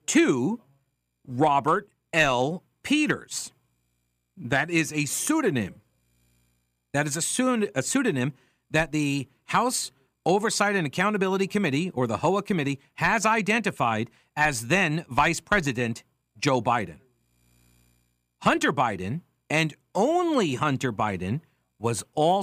to Robert L. Peters. That is a pseudonym. That is a pseudonym that the House Oversight and Accountability Committee, or the HOA Committee, has identified as then Vice President Joe Biden. Hunter Biden, and only Hunter Biden, was